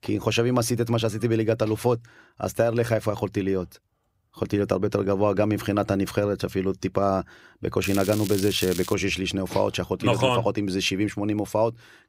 כי חושב אם עשית את מה שעשיתי בליגת אלופות, אז תאר לך איפה יכולתי להיות. יכולתי להיות הרבה יותר גבוה גם מבחינת הנבחרת שאפילו טיפה בקושי נגענו בזה שבקושי יש לי שני הופעות שיכולתי נכון. להיות לפחות עם זה 70-80 הופעות,